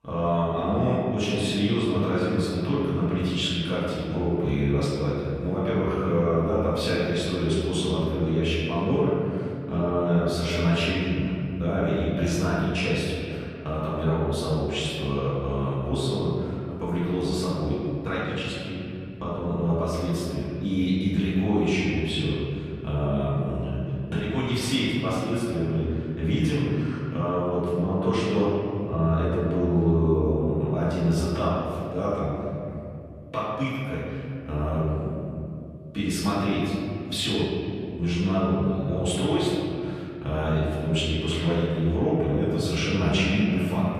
оно очень серьезно отразилось не только на политической карте Европы и раскладе. Ну, во-первых, да, там вся эта история с Косово открыла ящик Пандоры, совершенно очевидно, да, и признание частью там мирового сообщества Косово, повлекло за собой трагические последствия и, и далеко еще не все далеко не все эти последствия мы видим вот. но то что это был один из этапов да, там, попытка пересмотреть все международное да, устройство в том числе и послевоенной европы это совершенно очевидный факт